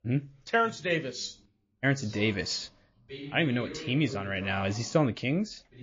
Hmm? Terrence Davis. Terrence Davis. I don't even know what team he's on right now. Is he still on the Kings?